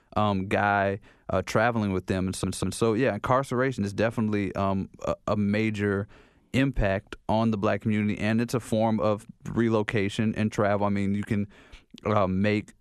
um, guy uh, traveling with them, and so yeah, incarceration is definitely um, a, a major. Impact on the black community, and it's a form of relocation and travel. I mean, you can um, make